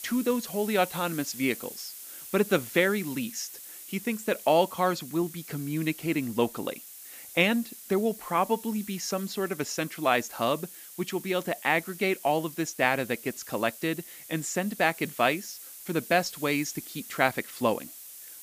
to those wholly autonomous vehicles. But at the very least, he thinks that all cars will be communicating locally. And there will probably be some sort of a centralized hub which will be able to aggregate all of this data that gets collected and send back advice for the best ways to keep traffic flowing.